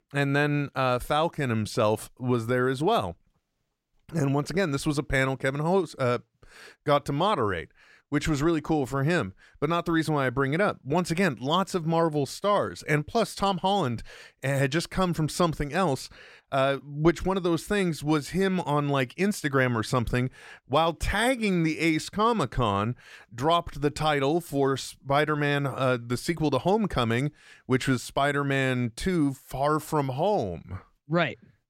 and then uh, Falcon himself was there as well. And once again, this was a panel Kevin host, uh, got to moderate, which was really cool for him. But not the reason why I bring it up. Once again, lots of Marvel stars, and plus Tom Holland uh, had just come from something else, uh, which one of those things was him on like Instagram or something, while tagging the Ace Comic Con, dropped the title for Spider Man, uh, the sequel to Homecoming, which was Spider Man Two: Far From Home. Right.